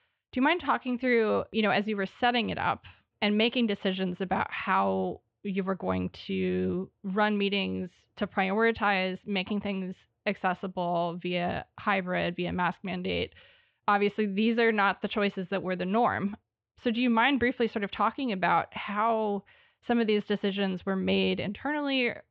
Do you mind talking through, you know, as you were setting it up and making decisions about how you were going to run meetings to prioritize making things accessible via hybrid, via mask mandate? Obviously, these are not the choices that were the norm. So, do you mind briefly sort of talking about how some of these decisions were made internally